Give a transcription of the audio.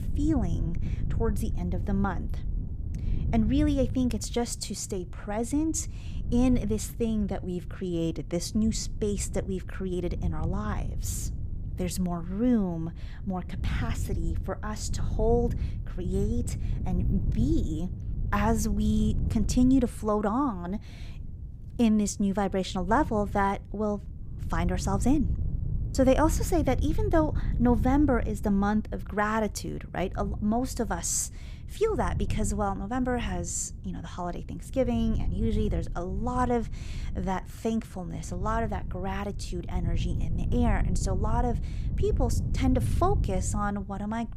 feeling towards the end of the month. And really, I think it's just to stay present in this thing that we've created, this new space that we've created in our lives. There's more room, more capacity for us to hold, create, and be as we continue to float on in this new vibrational level that we'll find ourselves in. So they also say that even though November is the month of gratitude, right? Most of us feel that because well November has, you know, the holiday Thanksgiving and usually there's a lot of that thankfulness, a lot of that gratitude energy in the air. And so a lot of people tend to focus on what am I